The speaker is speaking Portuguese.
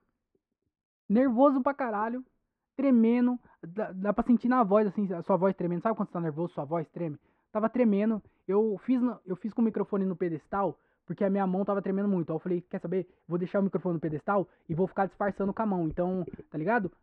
Nervoso pra caralho. Tremendo. Dá, dá pra sentir na voz assim, a sua voz tremendo. Sabe quando você tá nervoso, sua voz treme? Tava tremendo. Eu fiz, eu fiz com o microfone no pedestal, porque a minha mão tava tremendo muito. Aí eu falei, quer saber? Vou deixar o microfone no pedestal e vou ficar disfarçando com a mão. Então, tá ligado?